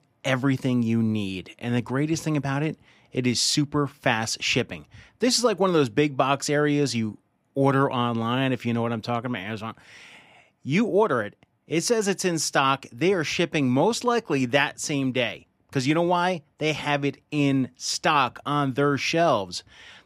Everything you need, and the greatest thing about it, it is super fast shipping. This is like one of those big box areas you. Order online if you know what I'm talking about. Amazon, you order it, it says it's in stock. They are shipping most likely that same day because you know why they have it in stock on their shelves.